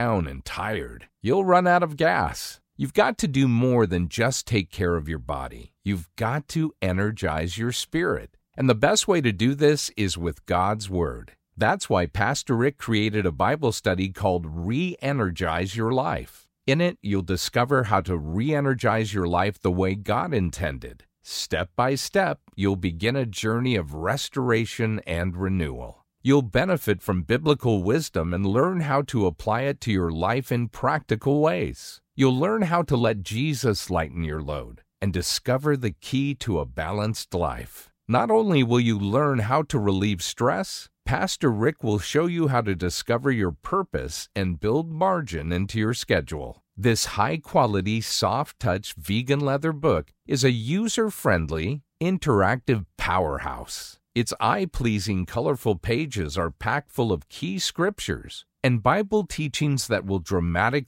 and tired. You'll run out of gas. You've got to do more than just take care of your body, you've got to energize your spirit. And the best way to do this is with God's Word. That's why Pastor Rick created a Bible study called Re Energize Your Life. In it, you'll discover how to re energize your life the way God intended. Step by step, you'll begin a journey of restoration and renewal. You'll benefit from biblical wisdom and learn how to apply it to your life in practical ways. You'll learn how to let Jesus lighten your load and discover the key to a balanced life. Not only will you learn how to relieve stress, Pastor Rick will show you how to discover your purpose and build margin into your schedule. This high quality, soft touch vegan leather book is a user friendly, interactive powerhouse. Its eye pleasing, colorful pages are packed full of key scriptures and Bible teachings that will